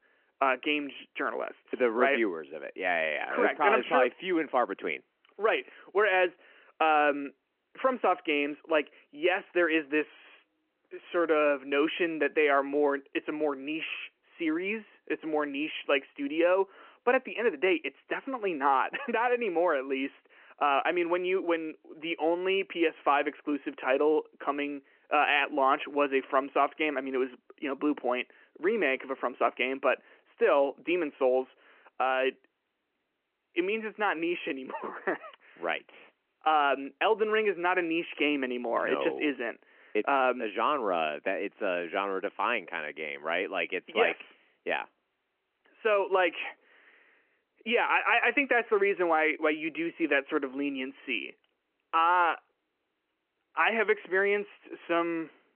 uh, game j- journalists. The reviewers right? of it. Yeah, yeah, yeah. It's probably, sure, probably few and far between. Right. Whereas, um, from soft games, like, yes, there is this. Sort of notion that they are more, it's a more niche series, it's a more niche like studio, but at the end of the day, it's definitely not, not anymore at least. Uh, I mean, when you, when the only PS5 exclusive title coming uh, at launch was a FromSoft game, I mean, it was you know Blue Point remake of a FromSoft game, but still Demon Souls, uh, it means it's not niche anymore, right? Um, Elden Ring is not a niche game anymore, no. it just isn't. It's um, a genre that it's a genre defying kind of game, right? Like it's yes. like, yeah. So like, yeah, I, I think that's the reason why, why you do see that sort of leniency. Uh, I have experienced some